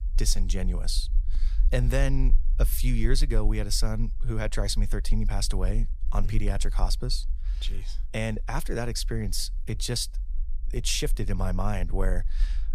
disingenuous and then a few years ago we had a son who had Trisomy 13 he passed away on mm-hmm. pediatric hospice jeez and after that experience it just it shifted in my mind where